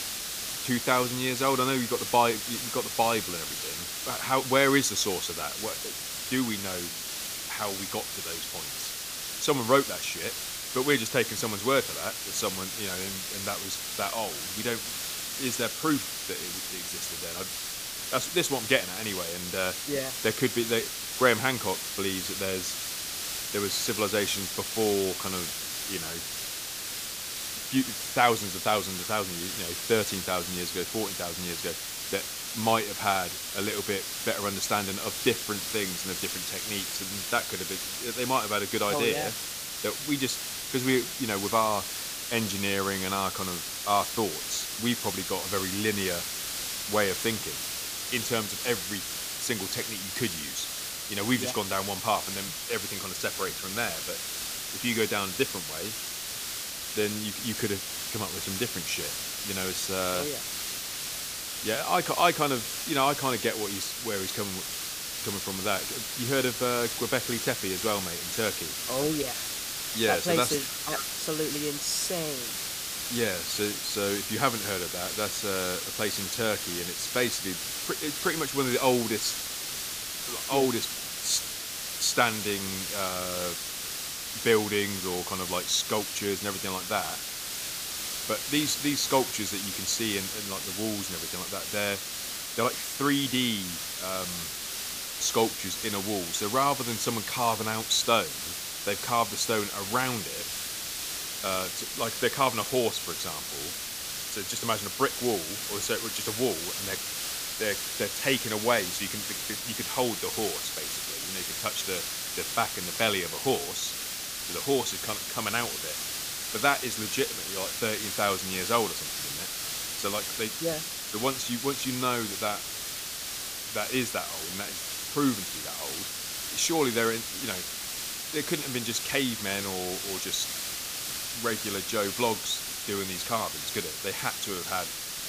Two thousand years old. I know you've we have bi- got the Bible and everything. How? Where is the source of that? What do we know? How we got to those points? Someone wrote that shit, but we're just taking someone's word for that. That someone, you know, and, and that was that old. We don't. Is there proof that it existed then? I, that's this is what I'm getting at, anyway. And uh, yeah. there could be. The, Graham Hancock believes that there's there was civilizations before, kind of, you know. Few, thousands of thousands of thousands of years, you know, thirteen thousand years ago, fourteen thousand years ago, that might have had a little bit better understanding of different things and of different techniques, and that could have been. They might have had a good idea oh, yeah. that we just because we, you know, with our engineering and our kind of our thoughts, we've probably got a very linear way of thinking in terms of every single technique you could use. You know, we've yeah. just gone down one path, and then everything kind of separates from there. But if you go down a different way. Then you, you could have come up with some different shit. You know, it's, uh, oh, yeah. Yeah, I, I kind of, you know, I kind of get what he's, where he's coming, coming from with that. You heard of, uh, Gwebekli Tepe as well, mate, in Turkey. Oh, yeah. Yeah. That so place that's, is absolutely insane. Yeah. So, so if you haven't heard of that, that's a, a place in Turkey and it's basically, pr- it's pretty much one of the oldest, yeah. oldest st- standing, uh, Buildings or kind of like sculptures and everything like that, but these these sculptures that you can see in, in like the walls and everything like that, they're they're like three D um sculptures in a wall. So rather than someone carving out stone, they've carved the stone around it. uh to, Like if they're carving a horse, for example. So just imagine a brick wall or sorry, just a wall, and they're they're they're taken away. So you can they, they, you could hold the horse basically. You know you could touch the the back and the belly of a horse. So the horse is kinda of coming out of it. But that is legitimately like thirteen thousand years old or something, isn't it? So like they yeah. So once you once you know that, that that is that old and that is proven to be that old, surely they you know there couldn't have been just cavemen or or just regular Joe blogs doing these carvings, could it? They had to have had